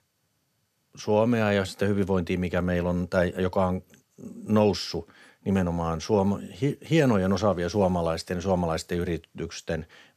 Suomea ja sitä hyvinvointia, mikä meillä on – tai joka on noussut nimenomaan Suom- hi- hienojen osaavia suomalaisten ja suomalaisten yritysten